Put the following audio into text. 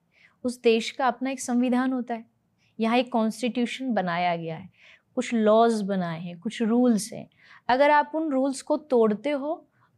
उस देश का अपना एक संविधान होता है यहाँ एक कॉन्स्टिट्यूशन बनाया गया है कुछ लॉज बनाए हैं कुछ रूल्स हैं अगर आप उन रूल्स को तोड़ते हो